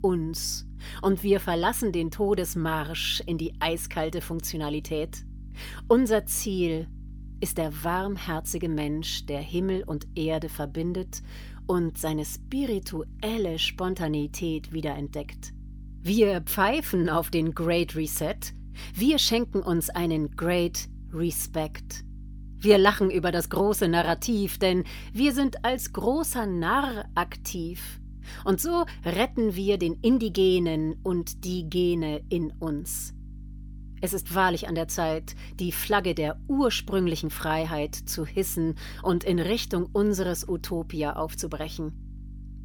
uns und wir verlassen den todesmarsch in die eiskalte funktionalität unser ziel ist der warmherzige Mensch, der Himmel und Erde verbindet und seine spirituelle Spontaneität wiederentdeckt. Wir pfeifen auf den Great Reset, wir schenken uns einen Great Respect. Wir lachen über das große Narrativ, denn wir sind als großer Narr aktiv. Und so retten wir den Indigenen und die Gene in uns. Es ist wahrlich an der Zeit, die Flagge der ursprünglichen Freiheit zu hissen und in Richtung unseres Utopia aufzubrechen.